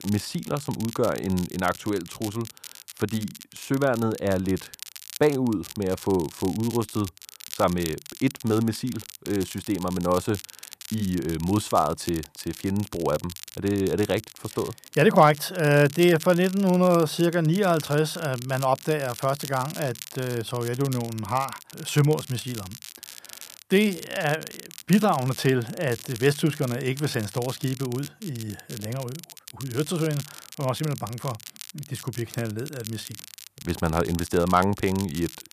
missiler, som udgør en, en aktuel trussel, fordi søværnet er lidt bagud med at få, få udrustet sammen med et med systemer, men også i modsvaret til, til fjendens brug af dem. Er det, er det rigtigt forstået? Ja, det er korrekt. Det er fra 1959, at man opdager første gang, at Sovjetunionen har sømordsmissiler. Det er bidragende til, at vesttyskerne ikke vil sende store skibe ud i længere ud ø- i man var simpelthen bange for, at de skulle blive knaldet ned af et missil. Hvis man har investeret mange penge i, et,